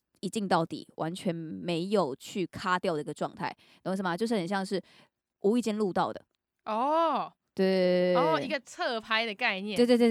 一镜到底，完全没有去卡掉的一个状态，懂什么？就是很像是无意间录到的哦，对，哦，一个侧拍的概念，对对对